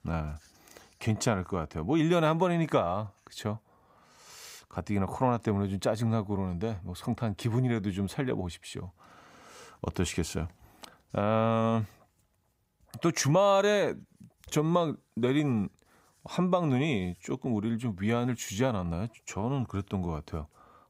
네, 괜찮을 것 같아요. 뭐, 1년에 한 번이니까, 그쵸? 가뜩이나 코로나 때문에 좀 짜증나고 그러는데, 뭐, 성탄 기분이라도 좀 살려보십시오. 어떠시겠어요? 아, 또 주말에 전망 내린 한방 눈이 조금 우리를 좀 위안을 주지 않았나요? 저는 그랬던 것 같아요. 어